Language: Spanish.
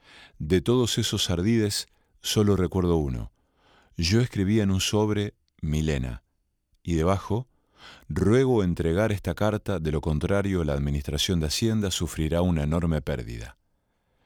De todos esos ardides, solo recuerdo uno. Yo escribí en un sobre Milena y debajo, ruego entregar esta carta, de lo contrario la Administración de Hacienda sufrirá una enorme pérdida.